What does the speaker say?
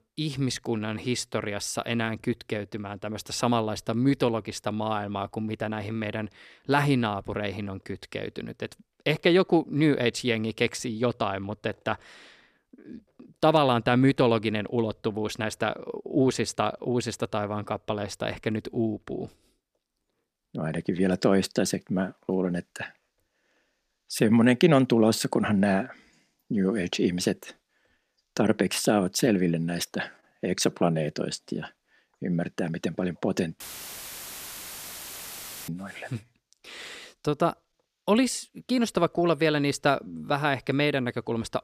ihmiskunnan historiassa enää kytkeytymään tämmöistä samanlaista mytologista maailmaa kuin mitä näihin meidän lähinaapureihin on kytkeytynyt. Et ehkä joku New Age-jengi keksii jotain, mutta että tavallaan tämä mytologinen ulottuvuus näistä uusista, uusista taivaan kappaleista ehkä nyt uupuu. No ainakin vielä toistaiseksi. Mä luulen, että semmoinenkin on tulossa, kunhan nämä New Age-ihmiset tarpeeksi saavat selville näistä eksoplaneetoista ja ymmärtää, miten paljon potentiaalia pohdinnoille. Tota, olisi kiinnostava kuulla vielä niistä vähän ehkä meidän näkökulmasta